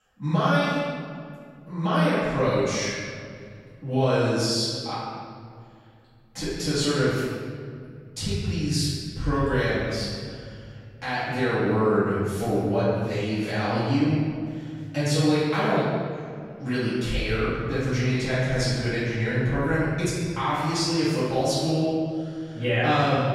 my. My approach was to, to sort of take these programs at their word for what they value. And so, like, I don't really care that Virginia Tech has a good engineering program. It's obviously a football school. Yeah. Um,